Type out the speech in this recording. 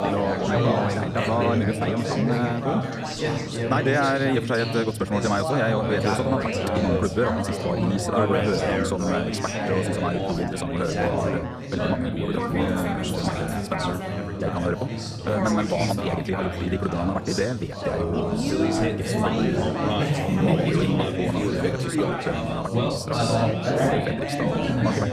til og hvor han har jobba og i det hele tatt. Hva er det mulig å si om han, tror du? Nei, det er i og for seg et godt spørsmål til meg også. Jeg vet jo også at han har vært i mange klubber. At han sist var i Israel. Og jeg hører han som ekspert og syns han er utrolig interessant å høre på. og Har veldig mange gode betraktninger. Noe av det mer spennende jeg kan høre på. Men, men hva han egentlig har gjort i de klubbene han har vært i, det vet jeg jo ikke så veldig mye om. Han var jo i Monaco og har vært i andre tyske klubber. Han har vært i Israel og han var jo Fredrikstad. Og han har jo ikke